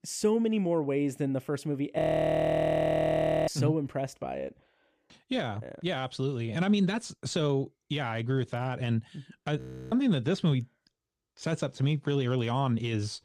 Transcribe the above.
so many more ways than the first movie ever just so mm-hmm. impressed by it. Yeah, yeah, absolutely, yeah. and I mean that's so. Yeah, I agree with that. And uh, something that this movie sets up to me really early on is,